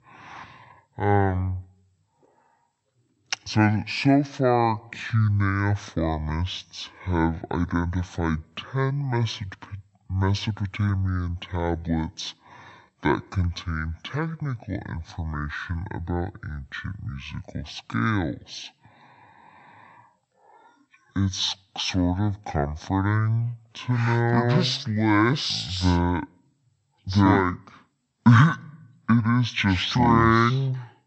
Um, so so far, cuneiformists have identified ten Mesopotamian tablets that contain technical information about ancient musical scales. It's sort of comforting to know they're just lists that they're, like it, it is just string. Lists